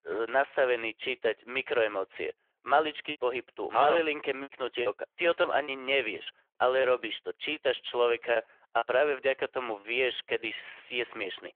e, nastavený čítať mikroemócie. Maličký pohyb tú, malilinke myknutie oka. Ty o tom ani nevieš, ale robíš to. Čítaš človeka a práve vďaka tomu vieš, kedy je smiešný